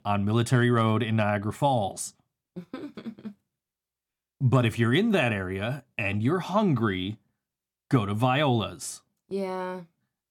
on Military Road in Niagara Falls. But if you're in that area and you're hungry, go to Viola's. Yeah.